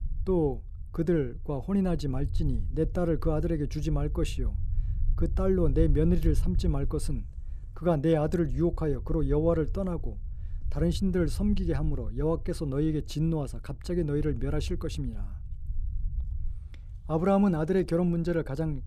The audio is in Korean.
또 그들과 혼인하지 말지니 내 딸을 그 아들에게 주지 말 것이요 그 딸로 내 며느리를 삼지 말 것은 그가 내 아들을 유혹하여 그로 여호와를 떠나고 다른 신들 을 섬기게 함으로 여호와께서 너희에게 진노하사 갑자기 너희를 멸하실 것입니다 아브라함은 아들의 결혼 문제를 가장